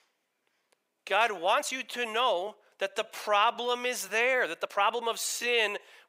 God wants you to know that the problem is there, that the problem of sin,